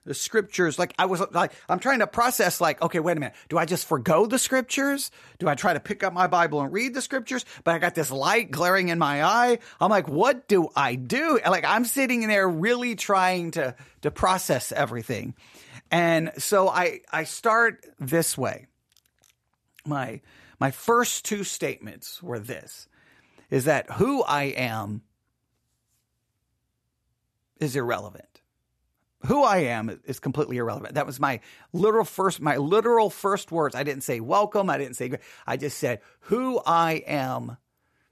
the scriptures like I was like I'm trying to process like okay wait a minute do I just forgo the scriptures do I try to pick up my bible and read the scriptures but I got this light glaring in my eye I'm like what do I do like I'm sitting in there really trying to to process everything and so I I start this way my my first two statements were this is that who I am is irrelevant. Who I am is completely irrelevant. That was my literal first my literal first words, I didn't say welcome, I didn't say good. I just said who I am